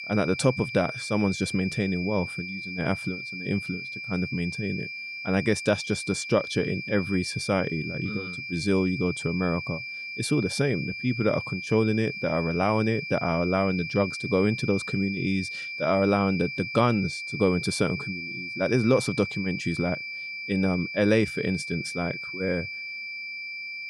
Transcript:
and at the top of that, someone's just maintaining wealth and using their affluence and their influence to kind of maintain it. And I guess that's just the structure in every society. Like you mm. go to Brazil, you go to America. It's all the same. The people that are controlling it, that are allowing it, that are allowing the drugs to go into those communities, that are allowing the, the guns to go into certain communities. Like there's lots of documentaries like in um LA, for instance, like where